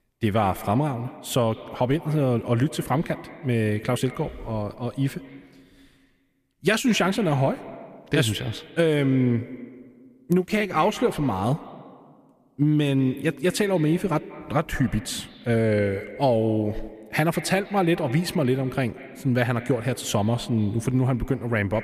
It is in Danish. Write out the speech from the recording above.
det var fremragende. Så hop ind og, og lyt til fremkaldt med Claus Elgård og, og IFE. Jeg synes, chancerne er høje. Det, det synes jeg også. Det, uh, nu kan jeg ikke afsløre for meget, men jeg, jeg taler jo med Efi ret, ret hyppigt, øh, og han har fortalt mig lidt, og vist mig lidt omkring, sådan, hvad han har gjort her til sommer, sådan, nu, for nu har han begyndt at rampe